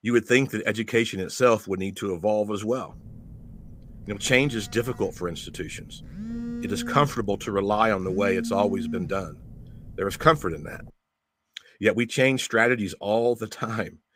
you would think that education itself would need to evolve as well. You know, change is difficult for institutions. It is comfortable to rely on the way it's always been done. There is comfort in that. Yet we change strategies all the time.